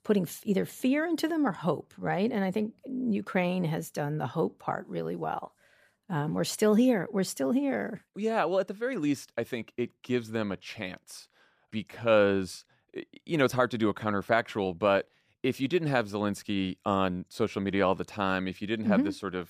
putting either fear into them or hope right and i think ukraine has done the hope part really well um, we're still here we're still here yeah well at the very least i think it gives them a chance because you know it's hard to do a counterfactual but if you didn't have Zelensky on social media all the time, if you didn't have mm-hmm. this sort of